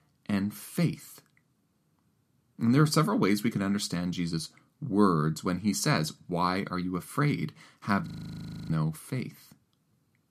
and faith. And there are several ways we can understand Jesus' words when he says, Why are you afraid? Have no faith?